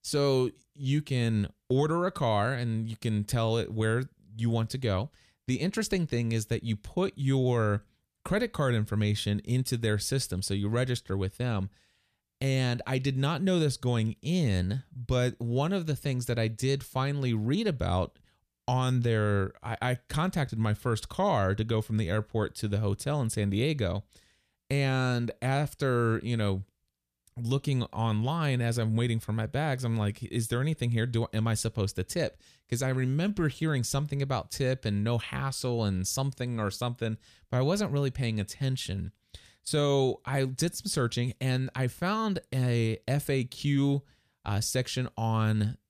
So you can order a car and you can tell it where you want to go. The interesting thing is that you put your credit card information into their system. So you register with them. And I did not know this going in, but one of the things that I did finally read about on their—I I contacted my first car to go from the airport to the hotel in San Diego—and after you know, looking online as I'm waiting for my bags, I'm like, "Is there anything here? Do I, am I supposed to tip?" Because I remember hearing something about tip and no hassle and something or something, but I wasn't really paying attention so i did some searching and i found a faq uh, section on